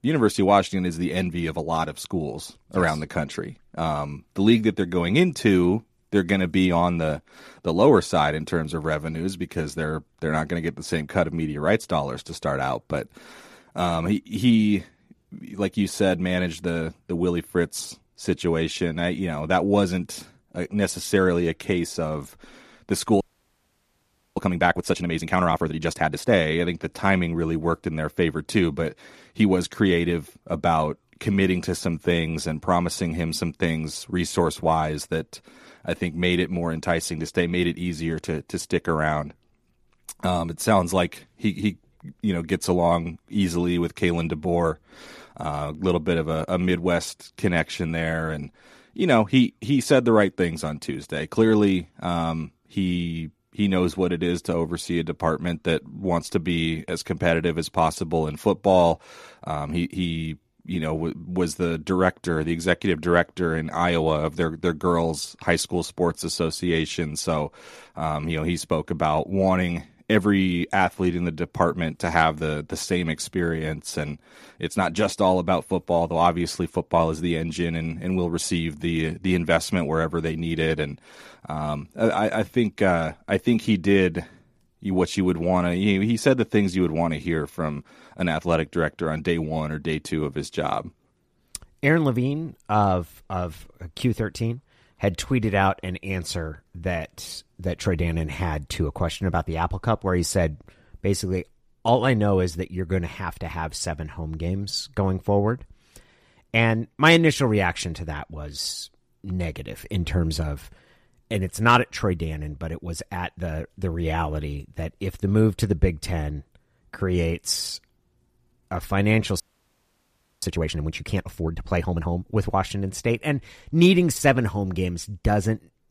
University of Washington is the envy of a lot of schools yes. around the country. Um, the league that they're going into, they're gonna be on the, the lower side in terms of revenues because they're they're not gonna get the same cut of media rights dollars to start out. But um, he he like you said, managed the the Willie Fritz Situation, I, you know, that wasn't necessarily a case of the school coming back with such an amazing counteroffer that he just had to stay. I think the timing really worked in their favor too. But he was creative about committing to some things and promising him some things resource wise that I think made it more enticing to stay, made it easier to to stick around. Um, it sounds like he he you know gets along easily with Kalen DeBoer. A uh, little bit of a, a Midwest connection there, and you know he, he said the right things on Tuesday. Clearly, um, he he knows what it is to oversee a department that wants to be as competitive as possible in football. Um, he he you know w- was the director, the executive director in Iowa of their their girls high school sports association. So um, you know he spoke about wanting. Every athlete in the department to have the, the same experience, and it's not just all about football. Though obviously football is the engine, and and will receive the the investment wherever they need it. And um, I, I think uh, I think he did what you would want to. You know, he said the things you would want to hear from an athletic director on day one or day two of his job. Aaron Levine of of Q thirteen had tweeted out an answer that that Troy Dannen had to a question about the Apple Cup where he said basically all I know is that you're going to have to have seven home games going forward and my initial reaction to that was negative in terms of and it's not at Troy Dannon, but it was at the the reality that if the move to the Big 10 creates a financial situation in which you can't afford to play home and home with Washington State. And needing seven home games doesn't